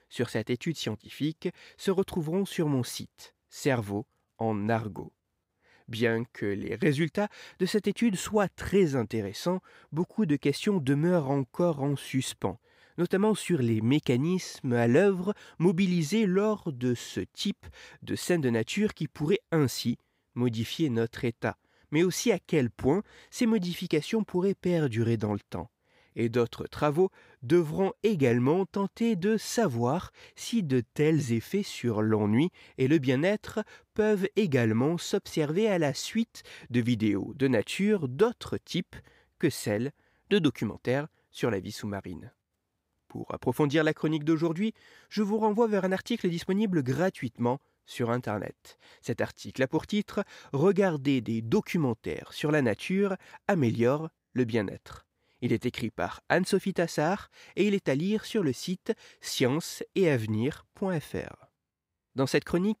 sur cette étude scientifique se retrouveront sur mon site, cerveau en argot bien que les résultats de cette étude soient très intéressants, beaucoup de questions demeurent encore en suspens, notamment sur les mécanismes à l'œuvre mobilisés lors de ce type de scène de nature qui pourraient ainsi modifier notre état, mais aussi à quel point ces modifications pourraient perdurer dans le temps et d'autres travaux devront également tenter de savoir si de tels effets sur l'ennui et le bien-être peuvent également s'observer à la suite de vidéos de nature d'autres types que celles de documentaires sur la vie sous-marine. Pour approfondir la chronique d'aujourd'hui, je vous renvoie vers un article disponible gratuitement sur Internet. Cet article a pour titre Regarder des documentaires sur la nature améliore le bien-être. Il est écrit par Anne-Sophie Tassard et il est à lire sur le site science-avenir.fr. Dans cette